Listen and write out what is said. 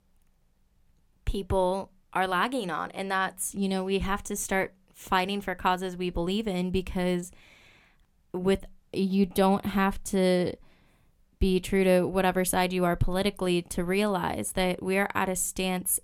people are lagging on and that's you know we have to start fighting for causes we believe in because with you don't have to be true to whatever side you are politically to realize that we are at a stance